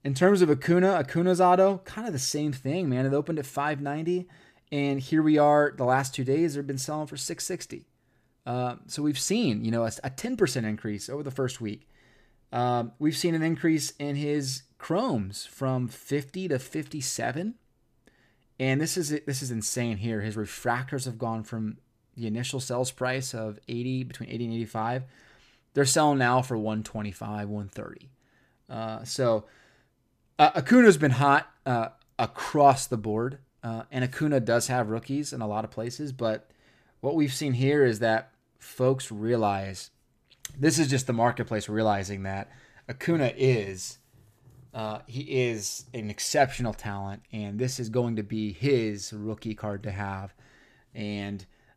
In terms of Akuna, Akuna's Auto, kind of the same thing, man. It opened at five ninety and here we are the last two days they've been selling for 660. Uh, so we've seen, you know, a 10% increase over the first week. Uh, we've seen an increase in his chromes from 50 to 57. And this is this is insane here. His refractors have gone from the initial sales price of 80 between 80 and 85. They're selling now for 125-130. Uh so uh, Akuna's been hot uh, across the board. Uh, and Akuna does have rookies in a lot of places, but what we've seen here is that folks realize this is just the marketplace realizing that Akuna is, uh, he is an exceptional talent and this is going to be his rookie card to have. And,